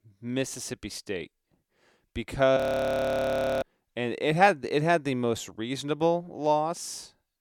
mississippi state because and it had it had the most reasonable loss